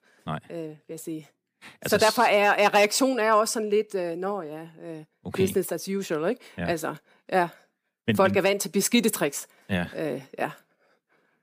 Nej. Øh, vil jeg sige. Altså, så derfor er, er reaktionen er også sådan lidt øh, nå, ja. Øh, okay. Business as usual, ikke? Ja. Altså, ja. Folk er vant til beskidte tricks. Ja. Øh, ja.